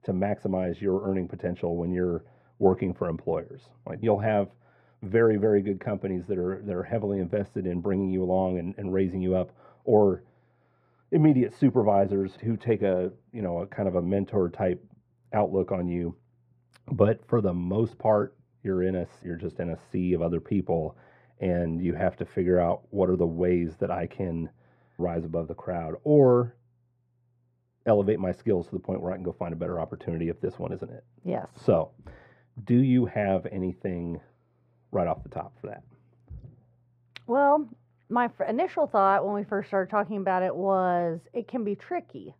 to maximize your earning potential when you're working for employers, like you'll have very, very good companies that are that are heavily invested in bringing you along and, and raising you up, or immediate supervisors who take a you know a kind of a mentor type outlook on you. But for the most part, you're in a you're just in a sea of other people, and you have to figure out what are the ways that I can rise above the crowd or. Elevate my skills to the point where I can go find a better opportunity if this one isn't it. Yes. So, do you have anything right off the top for that? Well, my f- initial thought when we first started talking about it was it can be tricky